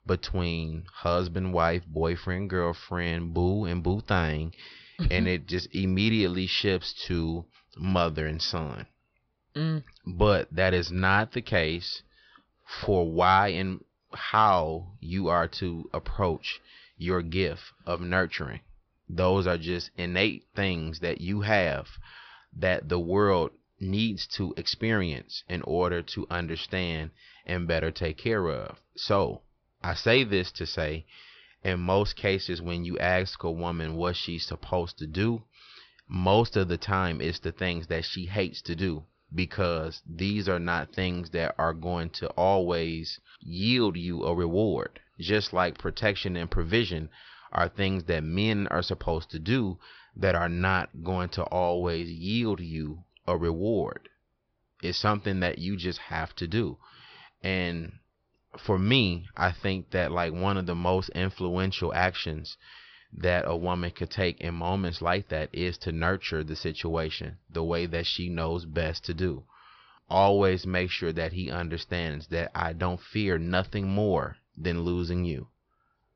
Between husband, wife, boyfriend, girlfriend, boo and boo thing, mm-hmm. and it just immediately shifts to mother and son. Mm. But that is not the case for why and how you are to approach your gift of nurturing. Those are just innate things that you have that the world needs to experience in order to understand and better take care of. So, I say this to say in most cases, when you ask a woman what she's supposed to do, most of the time it's the things that she hates to do because these are not things that are going to always yield you a reward. Just like protection and provision are things that men are supposed to do that are not going to always yield you a reward. It's something that you just have to do. And for me i think that like one of the most influential actions that a woman could take in moments like that is to nurture the situation the way that she knows best to do always make sure that he understands that i don't fear nothing more than losing you.